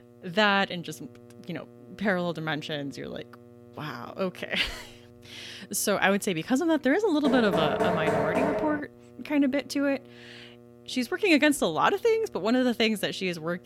that and just you know parallel dimensions you're like wow okay so i would say because of that there is a little bit of a, a minority report kind of bit to it she's working against a lot of things but one of the things that she is